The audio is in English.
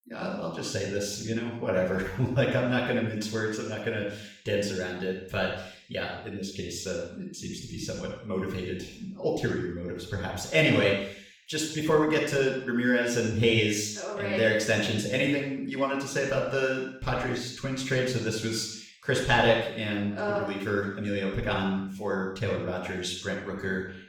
yeah, I'll just say this, you know, whatever. like, I'm not going to mince words. I'm not going to dance around it. But yeah, in this case, uh, it seems to be somewhat motivated, ulterior motives, perhaps. Anyway. Just before we get to Ramirez and Hayes oh, right. and their extensions, anything you wanted to say about the Padres twins trade? So this was Chris Paddock and oh. the reliever Emilio Pagan for Taylor Rogers, Brent Rooker.